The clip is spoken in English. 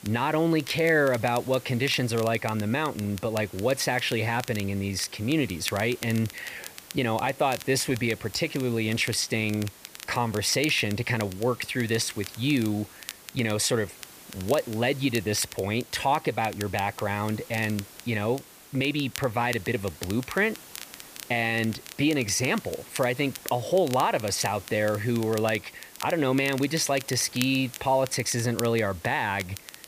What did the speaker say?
not only care about what conditions are like on the mountain, but like what's actually happening in these communities, right? And, you know, I thought this would be a particularly interesting conversation to kind of work through this with you, you know, sort of what led you to this point, talk about your background, and, you know, maybe provide a bit of a blueprint and be an example for i think a whole lot of us out there who are like i don't know man we just like to ski politics isn't really our bag